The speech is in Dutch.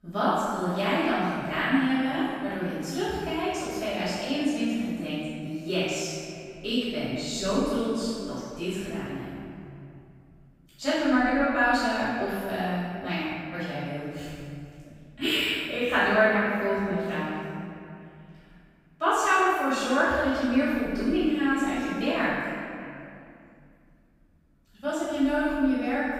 Wat wil jij dan gedaan hebben waardoor je terugkijkt op 2021 en denkt, yes. Ik ben zo trots dat ik dit gedaan heb. Zet me maar weer op pauze of, uh, nou ja, wat jij wil. ik ga door naar de volgende vraag. Wat zou ervoor zorgen dat je meer voldoening haalt uit je werk? Wat heb je nodig om je werk